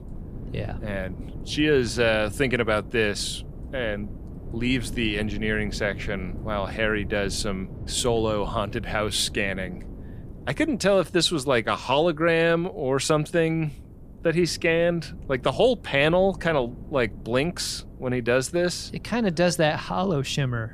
yeah and she is uh thinking about this and leaves the engineering section while Harry does some solo haunted house scanning i couldn't tell if this was like a hologram or something that he scanned like the whole panel kind of like blinks when he does this it kind of does that hollow shimmer